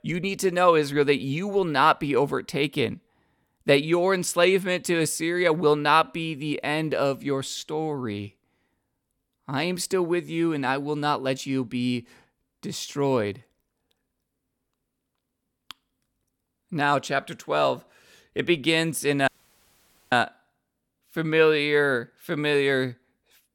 you need to know, Israel, that you will not be overtaken, that your enslavement to Assyria will not be the end of your story. I am still with you and I will not let you be destroyed. Now, chapter 12, it begins in a familiar, familiar